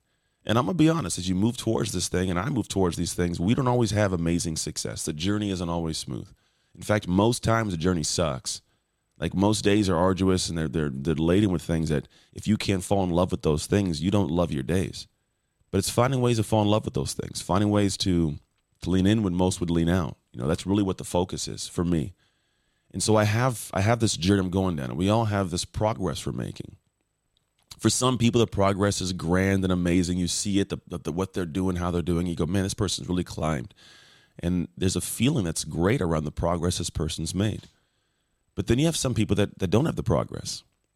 And I'm gonna be honest: as you move towards this thing, and I move towards these things, we don't always have amazing success. The journey isn't always smooth. In fact, most times the journey sucks. Like most days are arduous, and they're they're, they're laden with things that, if you can't fall in love with those things, you don't love your days but it's finding ways to fall in love with those things finding ways to, to lean in when most would lean out you know that's really what the focus is for me and so i have i have this journey I'm going down and we all have this progress we're making for some people the progress is grand and amazing you see it the, the, the, what they're doing how they're doing you go man this person's really climbed and there's a feeling that's great around the progress this person's made but then you have some people that that don't have the progress